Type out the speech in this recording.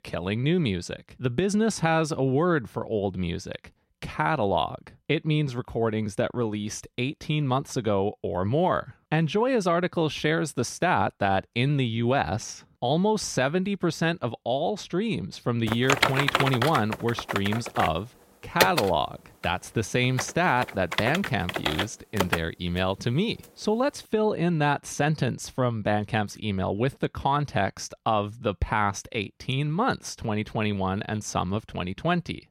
killing new music? The business has a word for old music. Catalog. It means recordings that released 18 months ago or more. And Joya's article shares the stat that in the US, almost 70% of all streams from the year 2021 were streams of. Catalog. That's the same stat that Bandcamp used in their email to me. So let's fill in that sentence from Bandcamp's email with the context of the past 18 months, 2021, and some of 2020.